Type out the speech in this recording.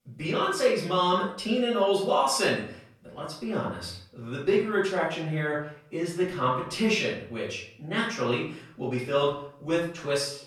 Beyonce's mom, Tina Knowles Lawson. But let's be honest, the bigger attraction here is the competition, which naturally will be filled with twists